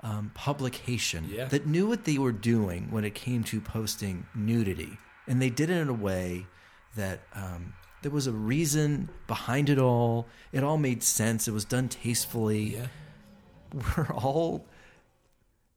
um, publication yeah. that knew what they were doing when it came to posting nudity. And they did it in a way that, um, there was a reason behind it all. It all made sense. It was done tastefully. Yeah. We're all.